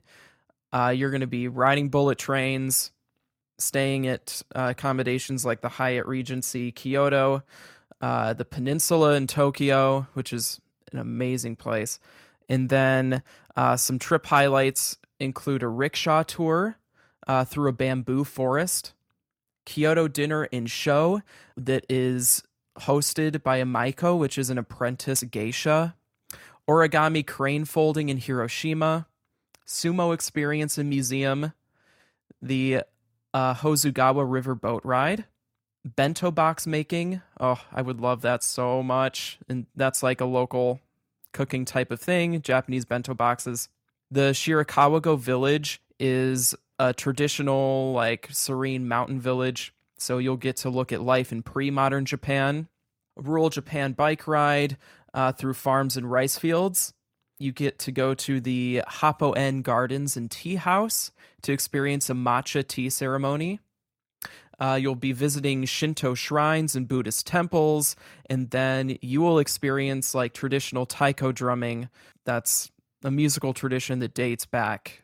Uh, you are going to be riding bullet trains, staying at uh, accommodations like the Hyatt Regency Kyoto, uh, the Peninsula in Tokyo, which is an amazing place, and then uh, some trip highlights include a rickshaw tour. Uh, through a bamboo forest, Kyoto dinner in show that is hosted by a maiko, which is an apprentice geisha. Origami crane folding in Hiroshima, sumo experience in museum, the uh, Hozugawa River boat ride, bento box making. Oh, I would love that so much, and that's like a local cooking type of thing. Japanese bento boxes. The Shirakawago Village is. A traditional, like, serene mountain village. So you'll get to look at life in pre modern Japan. A rural Japan bike ride uh, through farms and rice fields. You get to go to the Hapo Gardens and Tea House to experience a matcha tea ceremony. Uh, you'll be visiting Shinto shrines and Buddhist temples. And then you will experience, like, traditional taiko drumming. That's a musical tradition that dates back